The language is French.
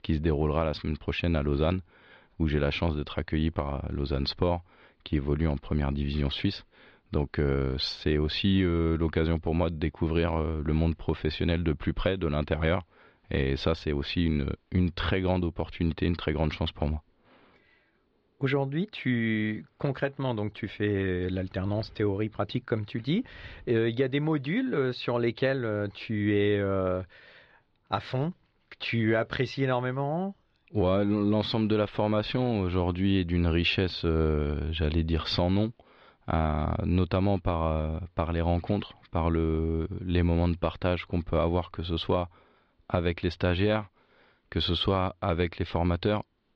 qui se déroulera la semaine prochaine à Lausanne, où j'ai la chance d'être accueilli par euh, Lausanne Sport, qui évolue en première division suisse. Donc euh, c'est aussi euh, l'occasion pour moi de découvrir euh, le monde professionnel de plus près, de l'intérieur. Et ça, c'est aussi une, une très grande opportunité, une très grande chance pour moi. Aujourd'hui, tu concrètement, donc tu fais l'alternance théorie-pratique, comme tu dis. Il euh, y a des modules sur lesquels tu es euh, à fond, que tu apprécies énormément ouais, L'ensemble de la formation aujourd'hui est d'une richesse, euh, j'allais dire, sans nom, euh, notamment par, euh, par les rencontres, par le, les moments de partage qu'on peut avoir, que ce soit avec les stagiaires, que ce soit avec les formateurs